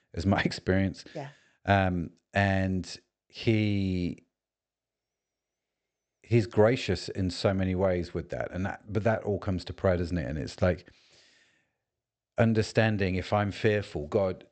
As um, my experience. Yeah. Um, and He, He's gracious in so many ways with that. And that, but that all comes to prayer, doesn't it? And it's like understanding if i'm fearful god